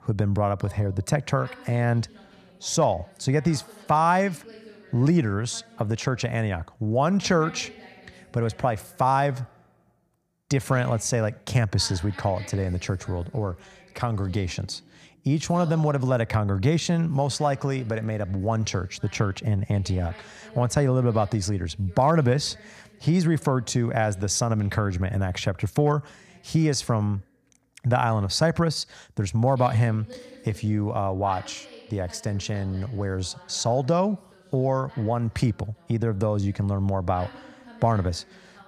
who had been brought up with herod the tetrarch and saul so you get these five leaders of the church at antioch one church but it was probably five different let's say like campuses we'd call it today in the church world or Congregations. Each one of them would have led a congregation, most likely, but it made up one church, the church in Antioch. I want to tell you a little bit about these leaders. Barnabas, he's referred to as the son of encouragement in Acts chapter four. He is from the island of Cyprus. There's more about him if you uh, watch the extension Where's Saldo or One People. Either of those, you can learn more about Barnabas.